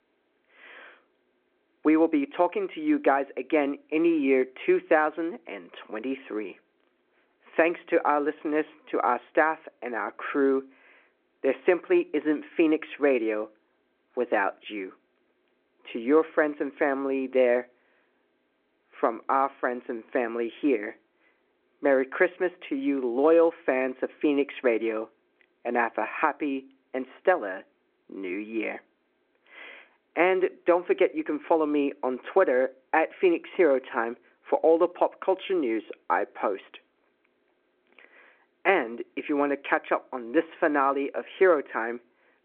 We will be talking to you guys again in the year 2023. Thanks to our listeners, to our staff, and our crew, there simply isn't Phoenix Radio without you. To your friends and family there, from our friends and family here, Merry Christmas to you, loyal fans of Phoenix Radio, and have a happy and stellar new year. And don't forget, you can follow me on Twitter at Phoenix Hero time, for all the pop culture news I post. And if you want to catch up on this finale of Hero Time,